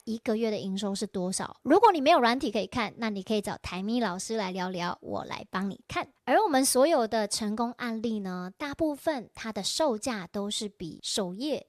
一个月的营收是多少？如果你没有软题可以看，那你可以找台米老师来聊聊，我来帮你看。而我们所有的成功案例呢，大部分它的售价都是比首页